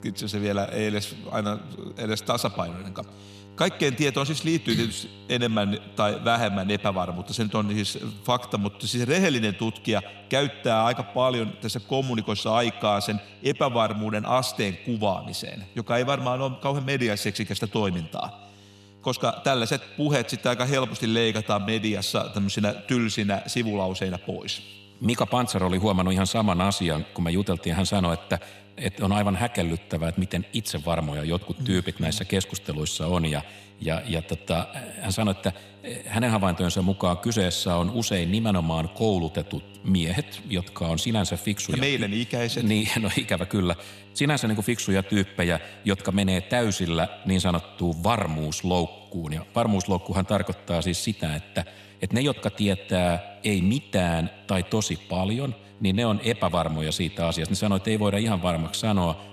itse asiassa vielä ei edes, aina edes tasapainoinenkaan. Kaikkeen tietoon siis liittyy tietysti enemmän tai vähemmän epävarmuutta. Se nyt on siis fakta, mutta siis rehellinen tutkija käyttää aika paljon tässä kommunikoissa aikaa sen epävarmuuden asteen kuvaamiseen, joka ei varmaan ole kauhean mediaseksikästä toimintaa. Koska tällaiset puheet sitten aika helposti leikataan mediassa tämmöisinä tylsinä sivulauseina pois. Mika pansar oli huomannut ihan saman asian, kun me juteltiin. Hän sanoi, että, että on aivan häkellyttävää, että miten itsevarmoja jotkut tyypit mm, näissä mm. keskusteluissa on. Ja, ja, ja tota, hän sanoi, että hänen havaintojensa mukaan kyseessä on usein nimenomaan koulutetut miehet, jotka on sinänsä fiksuja. Meidän ikäiset. Niin, no ikävä kyllä. Sinänsä niin kuin fiksuja tyyppejä, jotka menee täysillä niin sanottuun varmuusloukkuun. Ja varmuusloukkuhan tarkoittaa siis sitä, että, että ne, jotka tietää ei mitään tai tosi paljon, niin ne on epävarmoja siitä asiasta. Ne sanoo, että ei voida ihan varmaksi sanoa,